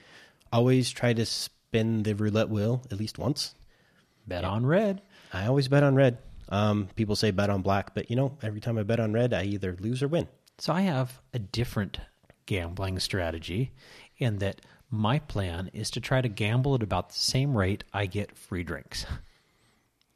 always try to spin the roulette wheel at least once. Bet yeah. on red. I always bet on red. Um people say bet on black, but you know, every time I bet on red I either lose or win. So I have a different gambling strategy in that my plan is to try to gamble at about the same rate I get free drinks.